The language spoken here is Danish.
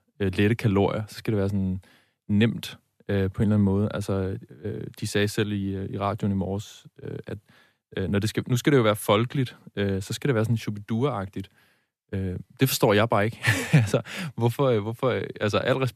lette kalorier. Så skal det være sådan nemt øh, på en eller anden måde. Altså, øh, de sagde selv i, i radioen i morges, øh, at øh, når det skal, nu skal det jo være folkeligt, øh, så skal det være sådan shubidua øh, Det forstår jeg bare ikke. altså, hvorfor... Øh, hvorfor øh, altså, al